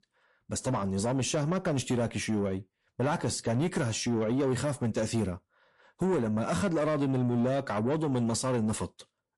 بس طبعا نظام الشاه ما كان اشتراكي شيوعي بالعكس كان يكره الشيوعيه ويخاف من تاثيرها هو لما اخذ الاراضي من الملاك عوضهم من مصاري النفط